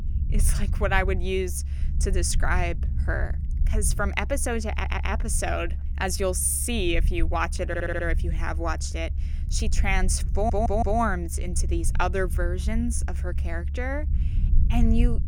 It's like what I would use to describe her cuz from episode to episode, as you'll see if you watch it or if you have watched it, she transforms into these other versions of her character and you